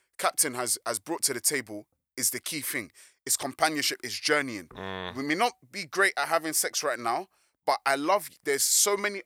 Captain has has brought to the table is the key thing. It's companionship. It's journeying. Mm. We may not be great at having sex right now. But I love you. there's so many